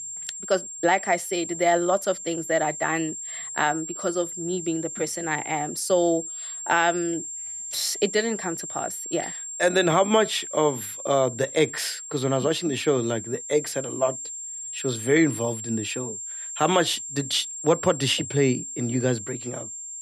because, like I said, there are lots of things that are done um, because of me being the person I am. So um, it didn't come to pass. Yeah. And then, how much of uh, the ex? Because when I was watching the show, like the ex had a lot. She was very involved in the show. How much did? She, what part did she play in you guys breaking up?